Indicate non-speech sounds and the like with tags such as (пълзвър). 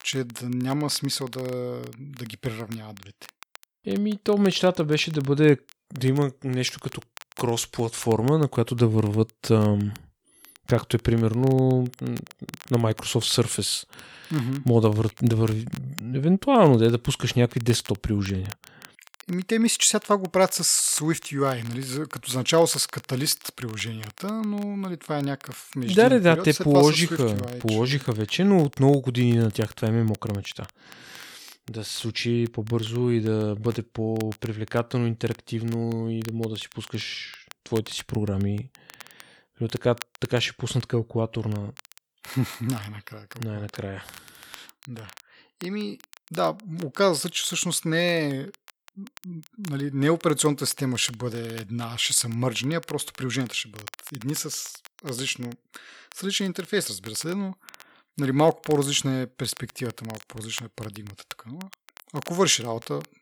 че да няма смисъл да, да ги приравняват двете. Еми, то мечтата беше да бъде, да има нещо като крос-платформа, на която да върват ам, както е примерно на Microsoft Surface. Uh-huh. Да, вър, да върви евентуално да, е, да пускаш някакви десктоп приложения. И ми те мисля, че сега това го правят с Swift UI, нали? като за начало с каталист приложенията, но нали, това е някакъв между. Да, период. да, те След положиха, UI, положиха че... вече, но от много години на тях това е ми мокра мечта. Да се случи по-бързо и да бъде по-привлекателно, интерактивно и да може да си пускаш твоите си програми. Но да, така, така ще пуснат калкулатор на. (пълзвър) (пълзвър) Най-накрая. <калкулатор. пълзвър> Най- накрая Да. Ими, да, оказва се, че всъщност не е Нали, не операционната система ще бъде една, ще са мържени, а просто приложенията ще бъдат едни с различно с интерфейс, разбира се, но нали, малко по-различна е перспективата, малко по-различна е парадигмата. Тук, но ако върши работа,